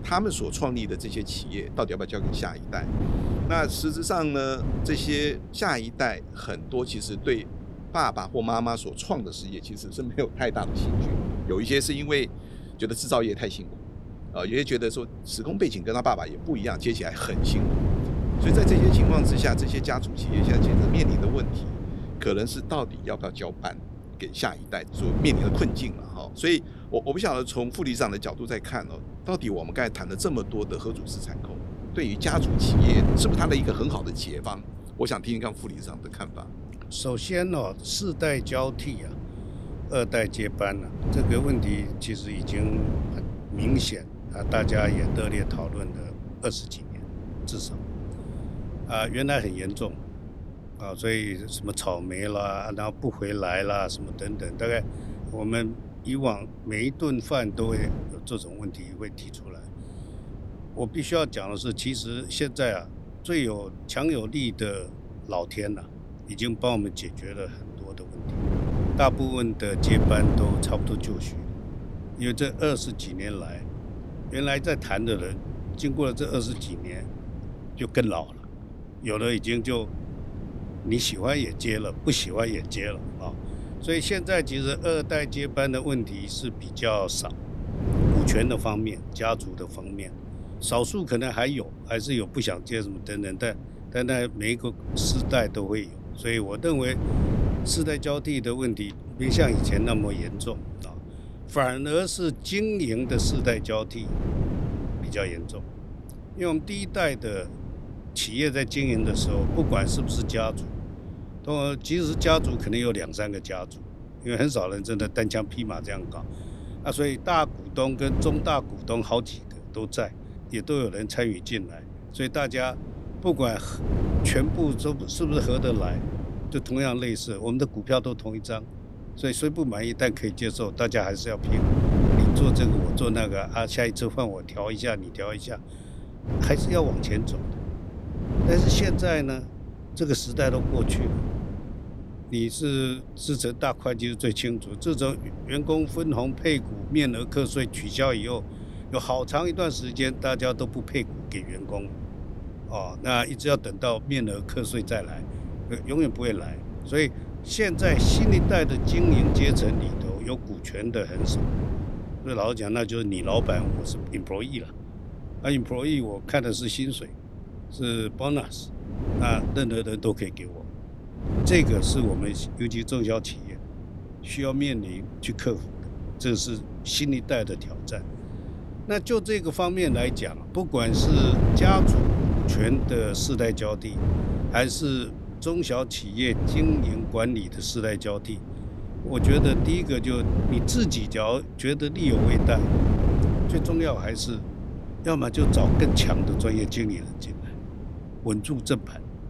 他们所创立的这些企业，到底要不要交给下一代？那实质上呢，这些下一代很多其实对爸爸或妈妈所创的事业其实是没有太大的兴趣。有一些是因为觉得制造业太辛苦，啊、呃，有些觉得说时空背景跟他爸爸也不一样，接起来很辛苦。所以在这些情况之下，这些家族企业现在接着面临的问题，可能是到底要不要交班？给下一代所面临的困境了哈，所以我我不晓得从副理事长的角度再看哦，到底我们刚才谈了这么多的何组式产控，对于家族企业是不是它的一个很好的解方？我想听听看副理事长的看法。首先呢、哦，世代交替啊，二代接班了、啊，这个问题其实已经很明显啊，大家也热烈讨论了二十几年至少啊、呃，原来很严重。啊，所以什么草莓啦，然后不回来啦，什么等等，大概我们以往每一顿饭都会有这种问题会提出来。我必须要讲的是，其实现在啊，最有强有力的老天呐、啊，已经帮我们解决了很多的问题，大部分的接班都差不多就绪了。因为这二十几年来，原来在谈的人，经过了这二十几年，就更老了，有的已经就。你喜欢也接了，不喜欢也接了啊！所以现在其实二代接班的问题是比较少，股权的方面、家族的方面，少数可能还有，还是有不想接什么等等，但但那每一个世代都会有，所以我认为世代交替的问题没像以前那么严重啊，反而是经营的世代交替比较严重，因为我们第一代的。企业在经营的时候，不管是不是家族，同时其实家族可能有两三个家族，因为很少人真的单枪匹马这样搞啊，所以大股东跟中大股东好几个都在，也都有人参与进来，所以大家不管合全部是不是合得来，就同样类似，我们的股票都同一张，所以虽不满意但可以接受，大家还是要拼，你做这个我做那个啊，下一次换我调一下你调一下，还是要往前走的。但是现在呢，这个时代都过去了。你是资深大会计是最清楚，这种员工分红配股面额课税取消以后，有好长一段时间大家都不配股给员工了。哦，那一直要等到面额课税再来，呃，永远不会来。所以现在新一代的经营阶层里头，有股权的很少。所以老实讲，那就是你老板，我是 employee 了。啊，employee，我看的是薪水。是 bonus，那任何人都可以给我。这个是我们尤其中小企业需要面临去克服的，这是新一代的挑战。那就这个方面来讲不管是家族股权的世代交替，还是中小企业经营管理的世代交替，我觉得第一个就你自己觉觉得力有未贷，最重要还是要么就找更强的专业经理人进来。稳住正盘